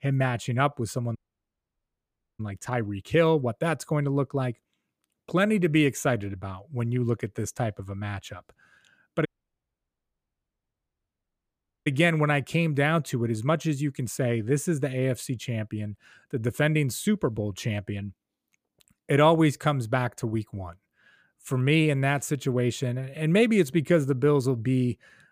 him matching up with someone like Tyreek Hill, what that's going to look like, plenty to be excited about when you look at this type of a matchup. But again, when I came down to it, as much as you can say this is the AFC champion, the defending Super Bowl champion, it always comes back to week one for me in that situation and maybe it's because the bills will be